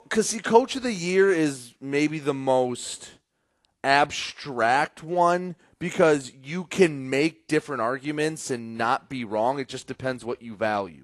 the coach of the year is maybe the most abstract one because you can make different arguments and not be wrong. It just depends what you